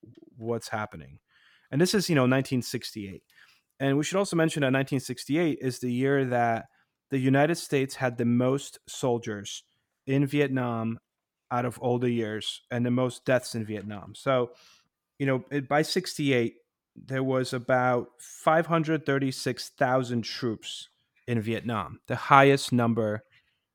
"What's happening?" And this is, you know, 1968. And we should also mention that 1968 is the year that the United States had the most soldiers in Vietnam, out of all the years, and the most deaths in Vietnam. So, you know, by 68. There was about 536,000 troops in Vietnam, the highest number